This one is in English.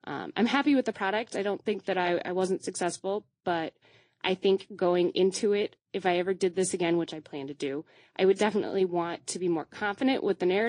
i'm happy with the product i don't think that i i wasn't successful but I think going into it, if I ever did this again, which I plan to do, I would definitely want to be more confident with the